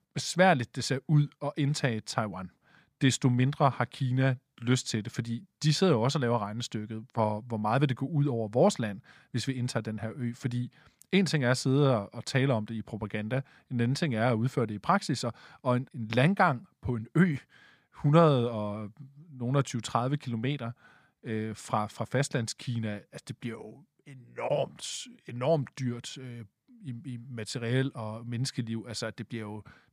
svært det ser ud at indtage Taiwan, desto mindre har Kina lyst til det, fordi de sidder jo også og laver regnestykket for, hvor meget vil det gå ud over vores land, hvis vi indtager den her ø? Fordi en ting er at sidde og tale om det i propaganda, en anden ting er at udføre det i praksis, og, og en, en landgang på en ø, 100 og kilometer 30 km øh, fra, fra fastlandskina, altså det bliver jo enormt, enormt dyrt øh, i, i materiel og menneskeliv, altså at det bliver jo